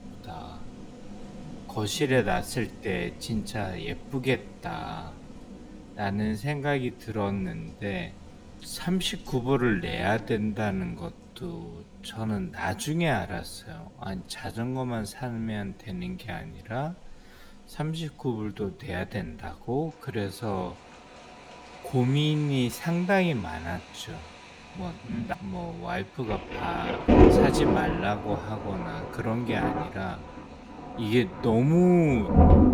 거실에 놨을 때 진짜 예쁘겠다 라는 생각이 들었는데 39불을 내야 된다는 것도 저는 나중에 알았어요. 아니 자전거만 사면 되는 게 아니라 39불도 내야 된다고 그래서 고민이 상당히 많았죠. 뭐, 음. 나, 뭐 와이프가 바, 사지 말라고 하거나 그런 게 아니라 이게 너무